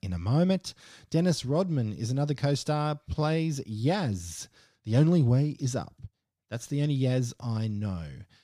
in a moment. Dennis Rodman is another co star, plays Yaz. The only way is up. That's the only Yaz I know.